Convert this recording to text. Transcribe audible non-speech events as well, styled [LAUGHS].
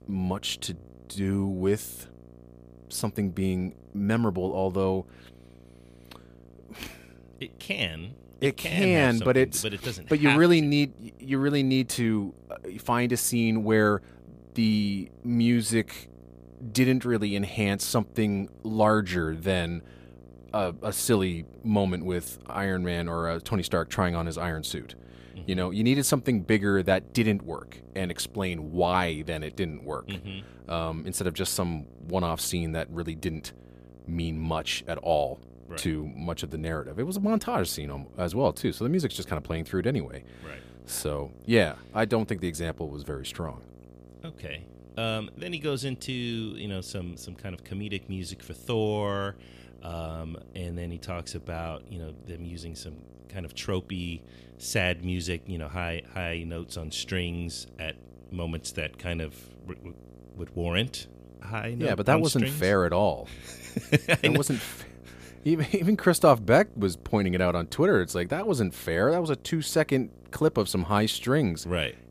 much to do with something being memorable, although. It can it can, can but, it's, but it doesn't but you really to. need you really need to find a scene where the music didn't really enhance something larger than a, a silly moment with iron man or uh, tony stark trying on his iron suit mm-hmm. you know you needed something bigger that didn't work and explain why then it didn't work mm-hmm. um, instead of just some one-off scene that really didn't mean much at all Right. To much of the narrative, it was a montage scene you know, as well, too. So the music's just kind of playing through it anyway. Right. So yeah, I don't think the example was very strong. Okay. Um, then he goes into you know some some kind of comedic music for Thor, um, and then he talks about you know them using some kind of tropey sad music, you know high high notes on strings at moments that kind of w- w- would warrant high notes. Yeah, but that on wasn't strings? fair at all. [LAUGHS] [I] [LAUGHS] it know. wasn't. fair. Even Christoph Beck was pointing it out on Twitter. It's like that wasn't fair. That was a two second clip of some high strings, right?